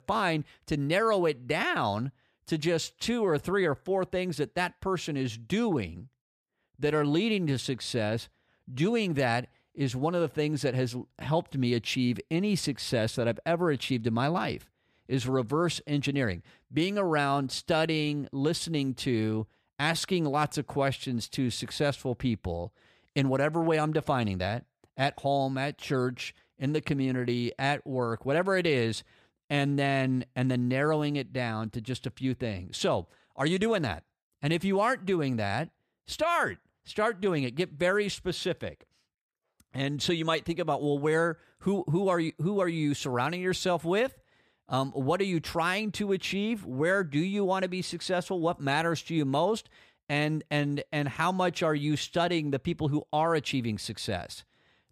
to narrow it down, to just two or three or four things that that person is doing that are leading to success doing that is one of the things that has helped me achieve any success that I've ever achieved in my life is reverse engineering being around studying listening to asking lots of questions to successful people in whatever way I'm defining that at home at church in the community at work whatever it is and then and then narrowing it down to just a few things so are you doing that and if you aren't doing that start start doing it get very specific and so you might think about well where who who are you who are you surrounding yourself with um, what are you trying to achieve where do you want to be successful what matters to you most and and and how much are you studying the people who are achieving success